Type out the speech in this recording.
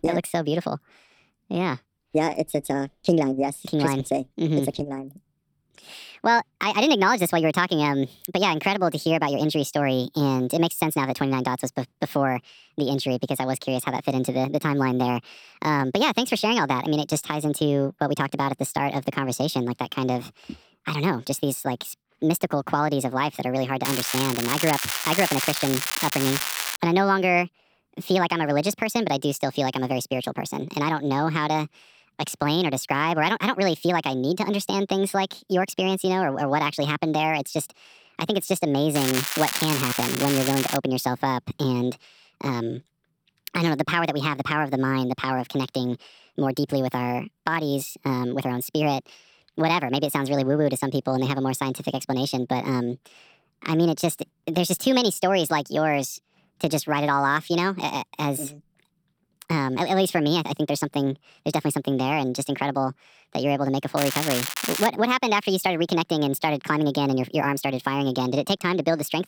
Yeah. It looks so beautiful. Yeah. Yeah, it's it's a king line. Yes, king line. Say. Mm-hmm. It's a king line. Well, I I didn't acknowledge this while you were talking, um, but yeah, incredible to hear about your injury story, and it makes sense now that twenty nine dots was be- before. The injury, because I was curious how that fit into the the timeline there. Um, but yeah, thanks for sharing all that. I mean, it just ties into what we talked about at the start of the conversation, like that kind of, I don't know, just these like mystical qualities of life that are really hard to understand. And I grew up, I grew up in a Christian upbringing, and I no longer feel like I'm a religious person, but I do still feel like I'm a very spiritual person. And I don't know how to. Explain or describe, or I don't. I don't really feel like I need to understand things like your experience, you know, or or what actually happened there. It's just, I think it's just amazing what can happen when you're willing to open yourself up, and um, I don't know the power that we have, the power of the mind, the power of connecting more deeply with our bodies, um, with our own spirit. Whatever, maybe it sounds really woo woo to some people and they have a more scientific explanation. But um, I mean, it just, there's just too many stories like yours to just write it all off, you know, as mm-hmm. um, at, at least for me, I, th- I think there's something, there's definitely something there and just incredible that you're able to make a full recovery. What what happened after you started reconnecting and started climbing again and your your arm started firing again? Did it take time to build the